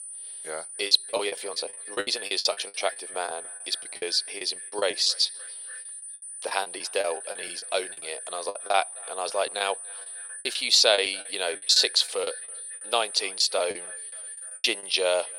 yeah, is oh yeah, fiance. The reason he is such an attractive man is because he has embraced the hand he's dealt and he's owning it. And I was like that, and I was like now. If you say, you know, six foot, nineteen stone, ginger,